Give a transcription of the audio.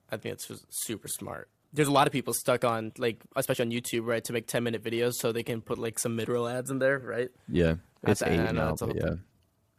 I think it's super smart. There's a lot of people stuck on like, especially on YouTube, right, to make 10 minute videos so they can put like some mid-roll ads in there, right? Yeah, it's that's, eight I, I now. Know, that's whole...